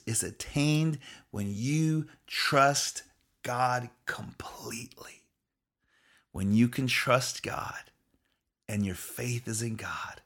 is attained when you trust God completely. When you can trust God and your faith is in God,